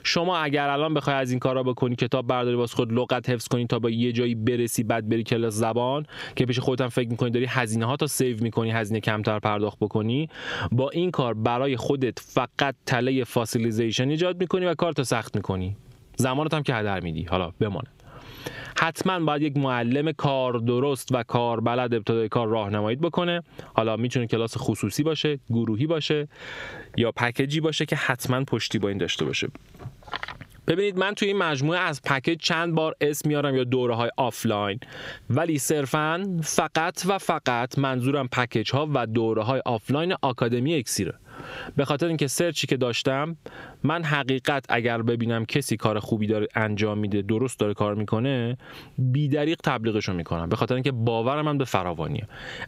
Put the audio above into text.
شما اگر الان بخوای از این کار را بکنی کتاب برداری واسه خود لغت حفظ کنی تا با یه جایی برسی بعد بری کلاس زبان که پیش خودت هم فکر میکنی داری هزینه ها تا سیو می‌کنی هزینه کمتر پرداخت بکنی با این کار برای خودت فقط تله فاسیلیزیشن ایجاد میکنی و کارتو سخت میکنی زمانت هم که هدر میدی حالا بمانه حتما باید یک معلم کار درست و کار بلد ابتدای کار راهنماییت بکنه حالا میتونه کلاس خصوصی باشه گروهی باشه یا پکیجی باشه که حتما پشتی با این داشته باشه ببینید من توی این مجموعه از پکیج چند بار اسم میارم یا دوره های آفلاین ولی صرفاً فقط و فقط منظورم پکیج ها و دوره های آفلاین آکادمی اکسیره به خاطر اینکه سرچی که داشتم من حقیقت اگر ببینم کسی کار خوبی داره انجام میده درست داره کار میکنه بیدریق دریغ تبلیغشو میکنم به خاطر اینکه باور به فراوانیه